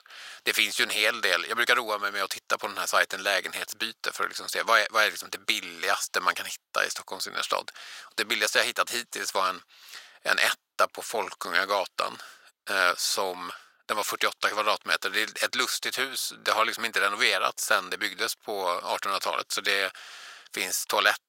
Det finns ju en hel del. Jag brukar roa mig med att titta på den här sajten Lägenhetsbyte för att liksom se vad är, vad är liksom det billigaste man kan hitta i Stockholms innerstad. Det billigaste jag hittat hittills var en, en etta på Folkungagatan. Eh, som, den var 48 kvadratmeter. Det är ett lustigt hus. Det har liksom inte renoverats sen det byggdes på 1800-talet. så det finns toalett